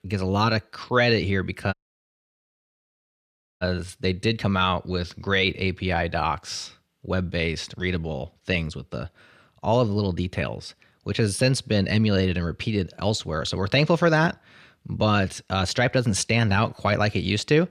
gets a lot of credit here because they did come out with great API docs, web-based, readable things with the all of the little details, which has since been emulated and repeated elsewhere. So we're thankful for that, but uh, Stripe doesn't stand out quite like it used to